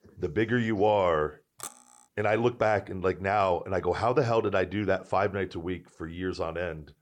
the bigger you are, and I look back and like now, and I go, "How the hell did I do that five nights a week for years on end,